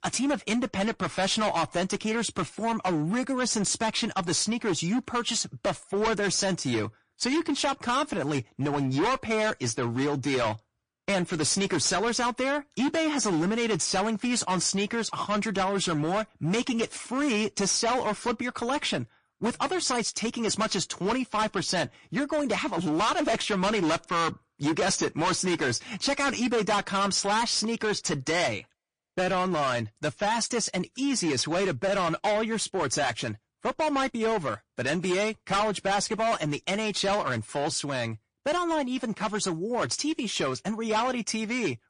a team of independent professional authenticators perform a rigorous inspection of the sneakers you purchase before they're sent to you, so you can shop confidently knowing your pair is the real deal. And for the sneaker sellers out there, eBay has eliminated selling fees on sneakers $100 or more, making it free to sell or flip your collection. With other sites taking as much as 25%, you're going to have a lot of extra money left for. You guessed it, more sneakers. Check out ebay.com/sneakers today. Bet online, the fastest and easiest way to bet on all your sports action. Football might be over, but NBA, college basketball and the NHL are in full swing. Bet online even covers awards, TV shows and reality TV.